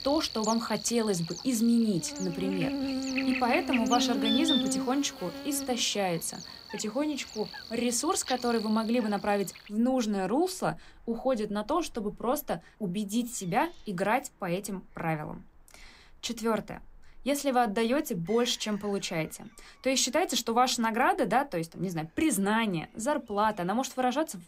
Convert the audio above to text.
то, что вам хотелось бы изменить, например. И поэтому ваш организм потихонечку истощается, потихонечку ресурс, который вы могли бы направить в нужное русло, уходит на то, чтобы просто убедить себя играть по этим правилам. Четвертое. Если вы отдаете больше, чем получаете, то есть считается, что ваша награда, да, то есть, не знаю, признание, зарплата, она может выражаться